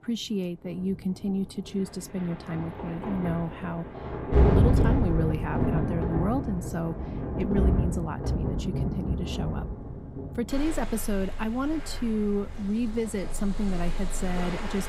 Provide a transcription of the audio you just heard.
that you continue to choose to spend your time with me. I know how little time we really have out there in the world. And so it really means a lot to me that you continue to show up. For today's episode, I wanted to revisit something that I had said